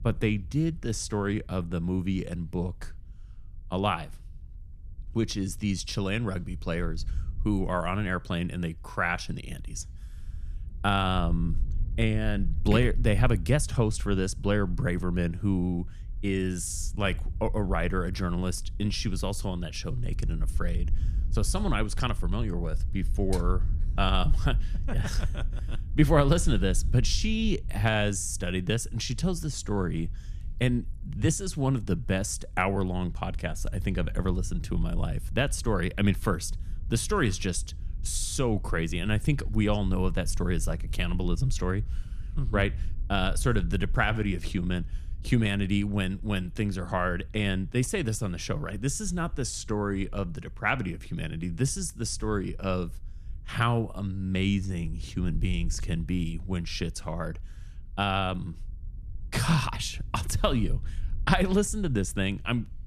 but they did the story of the movie and book alive which is these Chilean rugby players who are on an airplane and they crash in the andes um and blair they have a guest host for this blair braverman who is like a writer a journalist and she was also on that show naked and afraid so someone i was kind of familiar with before um, yeah. Before I listen to this, but she has studied this and she tells the story, and this is one of the best hour-long podcasts I think I've ever listened to in my life. That story, I mean, first the story is just so crazy, and I think we all know of that story as like a cannibalism story, mm-hmm. right? Uh, sort of the depravity of human humanity when when things are hard, and they say this on the show, right? This is not the story of the depravity of humanity. This is the story of how amazing human beings can be when shit's hard um gosh i'll tell you i listened to this thing i'm